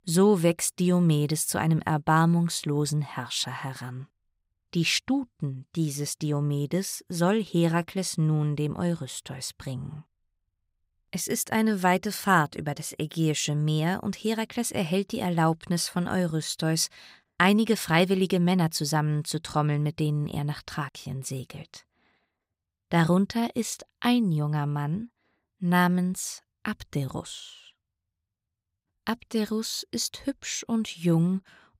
So wächst Diomedes zu einem erbarmungslosen Herrscher heran. Die Stuten dieses Diomedes soll Herakles nun dem Eurystheus bringen. Es ist eine weite Fahrt über das Ägäische Meer, und Herakles erhält die Erlaubnis von Eurystheus, einige freiwillige Männer zusammenzutrommeln, mit denen er nach Thrakien segelt. Darunter ist ein junger Mann, namens Abderus. Abderus ist hübsch und jung,